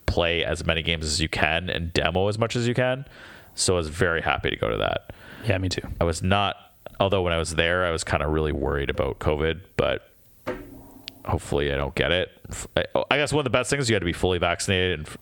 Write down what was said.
play as many games as you can and demo as much as you can. So I was very happy to go to that. Yeah, me too. I was not, although when I was there, I was kind of really worried about COVID. But hopefully, I don't get it. I, I guess one of the best things you had to be fully vaccinated and